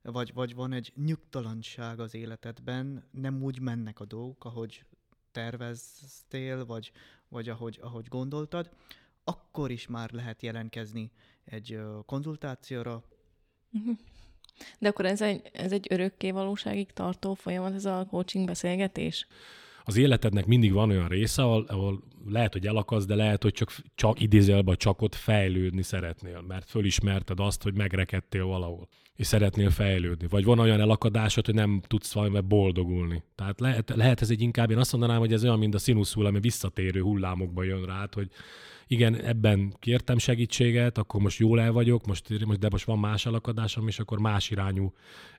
vagy vagy van egy nyugtalanság az életedben, nem úgy mennek a dolgok, ahogy terveztél, vagy, vagy ahogy, ahogy gondoltad, akkor is már lehet jelentkezni egy uh, konzultációra. De akkor ez egy, ez egy örökké valóságig tartó folyamat, ez a coaching beszélgetés? Az életednek mindig van olyan része, ahol lehet, hogy elakadsz, de lehet, hogy csak csa, idézel csak ott fejlődni szeretnél, mert fölismerted azt, hogy megrekedtél valahol, és szeretnél fejlődni. Vagy van olyan elakadásod, hogy nem tudsz valamivel boldogulni. Tehát lehet, lehet ez egy inkább én azt mondanám, hogy ez olyan, mint a szinuszul, ami visszatérő hullámokba jön rád, hogy. Igen, ebben kértem segítséget, akkor most jól el vagyok, most de most van más elakadásom, és akkor más irányú